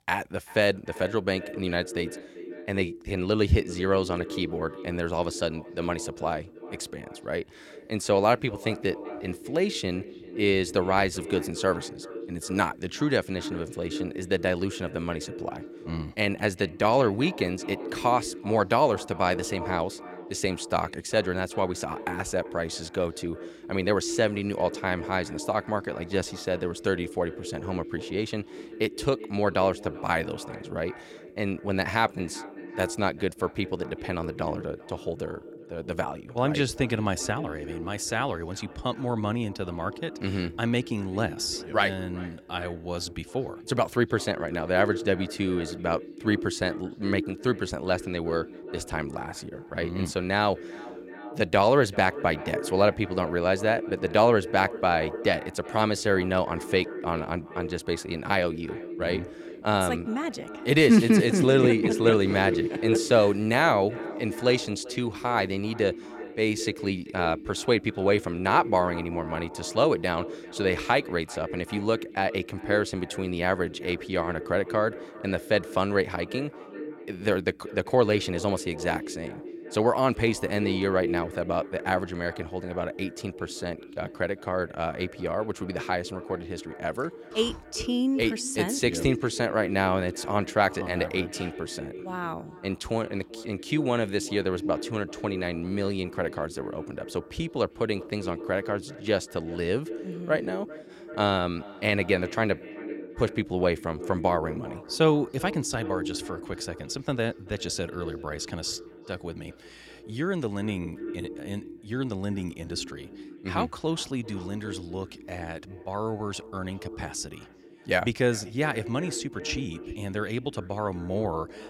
at the Fed, the Federal Bank in the United States. And they can literally hit zeros on a keyboard, and there's all of a sudden the money supply expands, right? And so a lot of people think that inflation is the rise of goods and services, and it's not. The true definition of inflation is the dilution of the money supply. Mm. And as the dollar weakens, it costs more dollars to buy the same house, the same stock, et cetera. And that's why we saw asset prices go to, I mean, there were 70 new all time highs in the stock market. Like Jesse said, there was 30, 40% home appreciation. It took more dollars to buy those things, right? And when that happens, that's not good for people that depend on the dollar to, to hold their, their the value. Well I'm right? just thinking of my salary. I mean, my salary, once you pump more money into the market, mm-hmm. I'm making less right. than I was before. It's about three percent right now. The average W two is about three percent making three percent less than they were this time last year, right? Mm-hmm. And so now the dollar is backed by debt. So a lot of people don't realize that, but the dollar is backed by debt. It's a promissory note on fake on, on, on just basically an IOU, right? Mm-hmm. Um, it's like magic it is it's, it's literally it's literally magic and so now inflation's too high they need to basically uh, persuade people away from not borrowing any more money to slow it down so they hike rates up and if you look at a comparison between the average apr on a credit card and the fed fund rate hiking they're, the, the correlation is almost the exact same so we're on pace to end the year right now with about the average American holding about an 18 percent credit card uh, APR, which would be the highest in recorded history ever. Eighteen percent. It's 16 yep. percent right now, and it's on track it's to on end average. at 18 percent. Wow. In tw- in, the, in Q1 of this year, there was about 229 million credit cards that were opened up. So people are putting things on credit cards just to live mm-hmm. right now, um, and again, they're trying to push people away from from borrowing money. So if I can sidebar just for a quick second, something that that you said earlier, Bryce, kind of st- Stuck with me? You're in the lending in, in you're in the lending industry. Mm-hmm. How closely do lenders look at borrowers' earning capacity? Yeah, because yeah, if money's super cheap and they're able to borrow more,